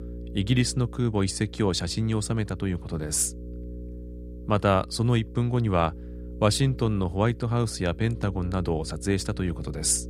イギリスの空母1隻を写真に収めたということです。またその1分後にはワシントンのホワイトハウスやペンタゴンなどを撮影したということです